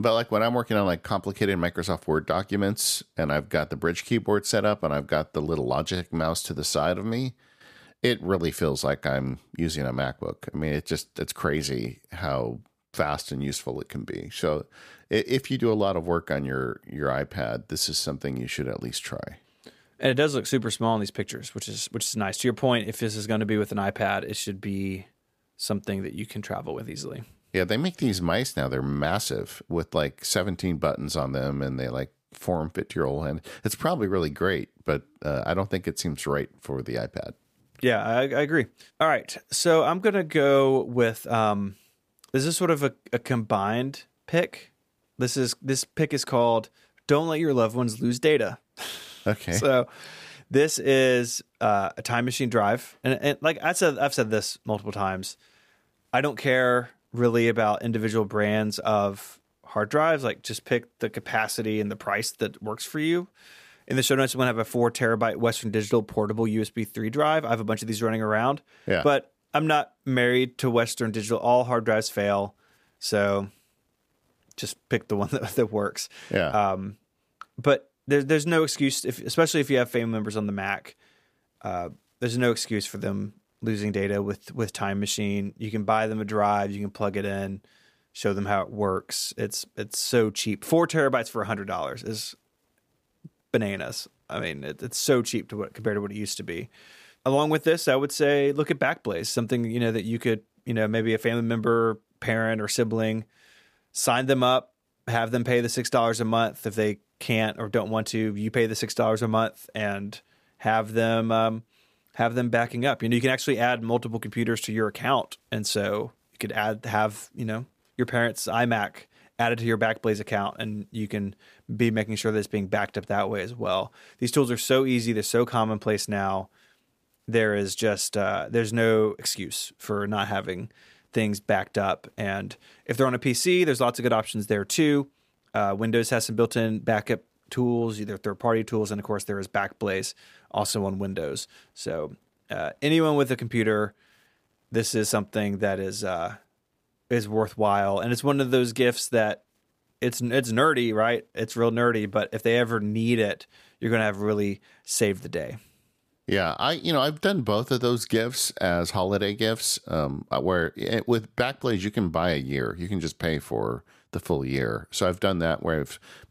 but like when I'm working on like complicated Microsoft Word documents and I've got the Bridge keyboard set up and I've got the little Logic mouse to the side of me, it really feels like I'm using a MacBook. I mean, it just it's crazy how fast and useful it can be. So, if you do a lot of work on your your iPad, this is something you should at least try. And it does look super small in these pictures, which is which is nice. To your point, if this is going to be with an iPad, it should be something that you can travel with easily. Yeah, they make these mice now. They're massive, with like seventeen buttons on them, and they like form fit to your old hand. It's probably really great, but uh, I don't think it seems right for the iPad. Yeah, I, I agree. All right, so I'm gonna go with um, this is sort of a a combined pick. This is this pick is called "Don't Let Your Loved Ones Lose Data." Okay, so this is uh, a Time Machine Drive, and, and like I said, I've said this multiple times. I don't care. Really, about individual brands of hard drives. Like, just pick the capacity and the price that works for you. In the show notes, we am to have a four terabyte Western Digital portable USB 3 drive. I have a bunch of these running around, yeah. but I'm not married to Western Digital. All hard drives fail. So just pick the one that, that works. Yeah. Um. But there, there's no excuse, if, especially if you have family members on the Mac, Uh. there's no excuse for them. Losing data with, with Time Machine, you can buy them a drive. You can plug it in, show them how it works. It's it's so cheap four terabytes for hundred dollars is bananas. I mean, it, it's so cheap to what compared to what it used to be. Along with this, I would say look at Backblaze, something you know that you could you know maybe a family member, parent, or sibling sign them up, have them pay the six dollars a month. If they can't or don't want to, you pay the six dollars a month and have them. Um, have them backing up. You know, you can actually add multiple computers to your account, and so you could add, have you know, your parents' iMac added to your Backblaze account, and you can be making sure that it's being backed up that way as well. These tools are so easy; they're so commonplace now. There is just, uh, there's no excuse for not having things backed up. And if they're on a PC, there's lots of good options there too. Uh, Windows has some built-in backup. Tools, either third-party tools, and of course there is Backblaze also on Windows. So uh, anyone with a computer, this is something that is uh, is worthwhile, and it's one of those gifts that it's it's nerdy, right? It's real nerdy, but if they ever need it, you're going to have really saved the day. Yeah, I you know I've done both of those gifts as holiday gifts. Um Where it, with Backblaze, you can buy a year; you can just pay for. The full year, so I've done that. Where I've